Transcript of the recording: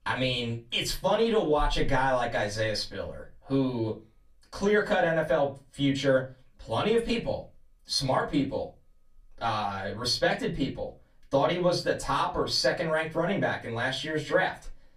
i mean it's funny to watch a guy like isaiah spiller who clear cut nfl future plenty of people smart people uh, respected people thought he was the top or second ranked running back in last year's draft